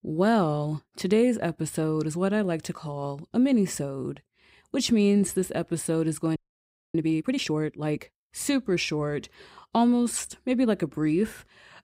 Well, today's episode is what I like to call a mini-sode, which means this episode is going to be pretty short, like super short, almost maybe like a brief,